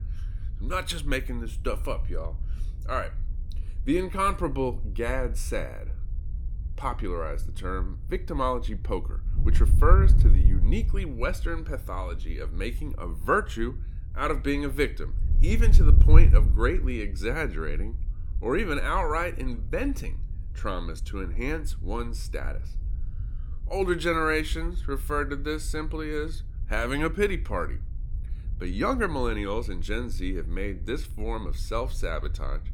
I'm not just making this stuff up, y'all. All right. The incomparable Gad Sad popularized the term victimology poker, which refers to the uniquely Western pathology of making a virtue out of being a victim, even to the point of greatly exaggerating or even outright inventing traumas to enhance one's status. Older generations referred to this simply as having a pity party. But younger millennials and Gen Z have made this form of self sabotage